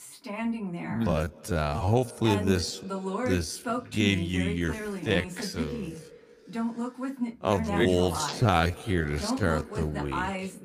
but uh, hopefully this this gave you your fix of of wolves talk here to start the week.